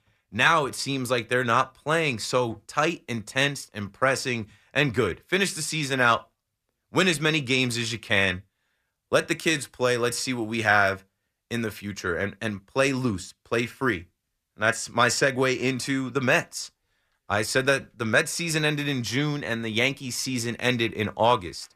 Now it seems like they're not playing so tight, intense, and pressing and good. Finish the season out, win as many games as you can. Let the kids play. Let's see what we have in the future and, and play loose, play free. And that's my segue into the Mets. I said that the Mets season ended in June and the Yankees season ended in August.